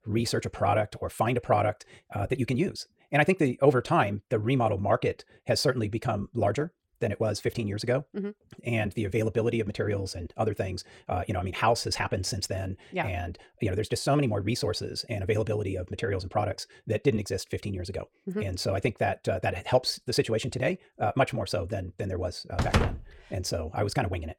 research a product or find a product uh, that you can use. And I think the over time, the remodel market has certainly become larger than it was fifteen years ago, mm-hmm. and the availability of materials and other things. Uh, you know, I mean, house has happened since then, yeah. and you know, there's just so many more resources and availability of materials and products that didn't exist fifteen years ago. Mm-hmm. And so, I think that uh, that helps the situation today uh much more so than than there was uh, back then and so i was kind of winging it.